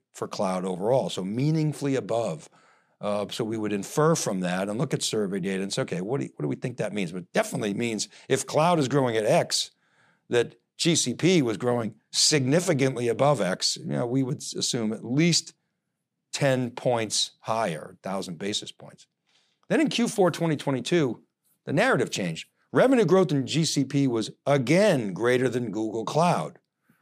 for cloud overall. So, meaningfully above. Uh, so, we would infer from that and look at survey data and say, okay, what do, you, what do we think that means? But it definitely means if cloud is growing at X, that GCP was growing significantly above X. You know, we would assume at least 10 points higher, 1,000 basis points. Then in Q4 2022, the narrative changed. Revenue growth in GCP was again greater than Google Cloud